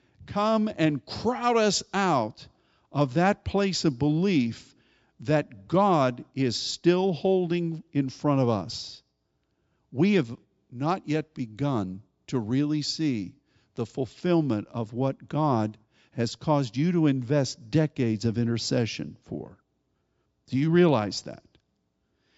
come and crowd us out of that place of belief that God is still holding in front of us. We have not yet begun. To really see the fulfillment of what God has caused you to invest decades of intercession for. Do you realize that?